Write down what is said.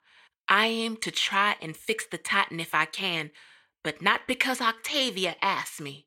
I aim to try and fix the titan if I can, but not because Octavia asked me.